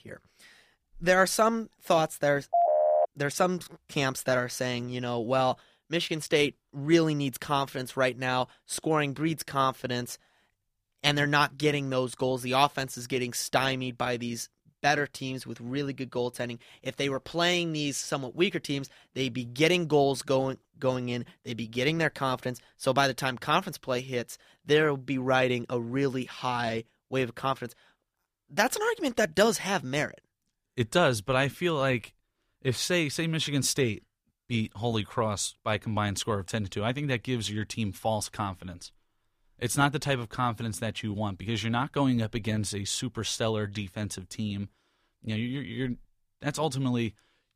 here. There are some thoughts, there are some camps that are saying, you know, well, Michigan State really needs confidence right now. Scoring breeds confidence, and they're not getting those goals. The offense is getting stymied by these better teams with really good goaltending. If they were playing these somewhat weaker teams, they'd be getting goals going, going in. They'd be getting their confidence. So by the time conference play hits, they'll be riding a really high wave of confidence. That's an argument that does have merit. It does, but I feel like if say say Michigan State beat Holy Cross by a combined score of ten to two, I think that gives your team false confidence. It's not the type of confidence that you want because you're not going up against a super stellar defensive team. You know, you're, you're that's ultimately